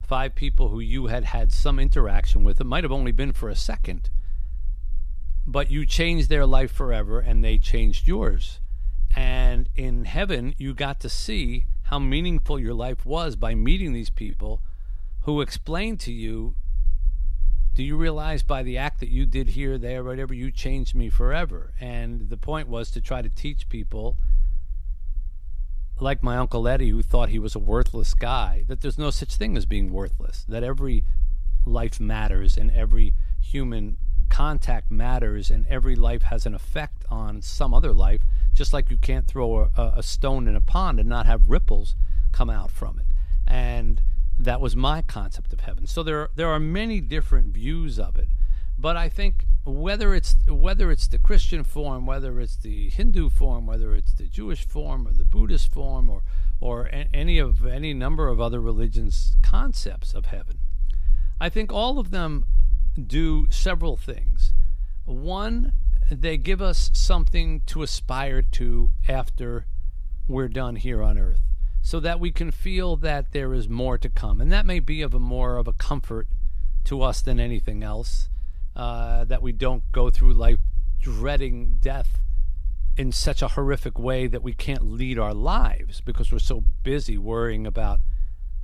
five people who you had had some interaction with. It might have only been for a second, but you changed their life forever and they changed yours. And in heaven, you got to see how meaningful your life was by meeting these people who explained to you. Do you realize by the act that you did here there whatever you changed me forever and the point was to try to teach people like my uncle Eddie who thought he was a worthless guy that there's no such thing as being worthless that every life matters and every human contact matters and every life has an effect on some other life just like you can't throw a, a stone in a pond and not have ripples come out from it and that was my concept of heaven. So there, there are many different views of it, but I think whether it's, whether it's the Christian form, whether it's the Hindu form, whether it's the Jewish form or the Buddhist form, or, or any of any number of other religions concepts of heaven, I think all of them do several things. One, they give us something to aspire to after we're done here on Earth. So that we can feel that there is more to come, and that may be of a more of a comfort to us than anything else. Uh, that we don't go through life dreading death in such a horrific way that we can't lead our lives because we're so busy worrying about